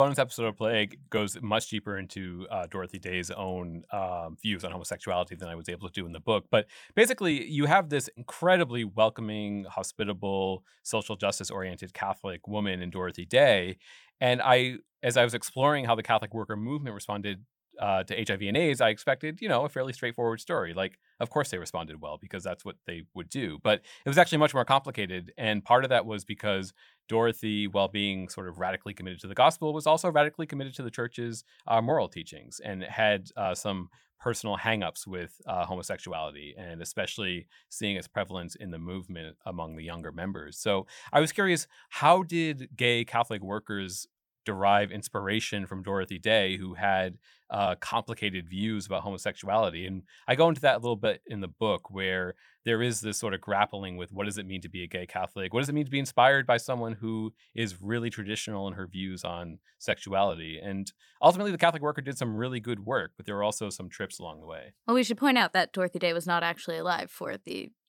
episode of plague goes much deeper into uh, dorothy day's own um, views on homosexuality than i was able to do in the book but basically you have this incredibly welcoming hospitable social justice oriented catholic woman in dorothy day and i as i was exploring how the catholic worker movement responded uh, to hiv and aids i expected you know a fairly straightforward story like of course they responded well because that's what they would do but it was actually much more complicated and part of that was because dorothy while being sort of radically committed to the gospel was also radically committed to the church's uh, moral teachings and had uh, some personal hangups with uh, homosexuality and especially seeing its prevalence in the movement among the younger members so i was curious how did gay catholic workers Derive inspiration from Dorothy Day, who had uh, complicated views about homosexuality. And I go into that a little bit in the book where there is this sort of grappling with what does it mean to be a gay Catholic? What does it mean to be inspired by someone who is really traditional in her views on sexuality? And ultimately, the Catholic Worker did some really good work, but there were also some trips along the way. Well, we should point out that Dorothy Day was not actually alive for the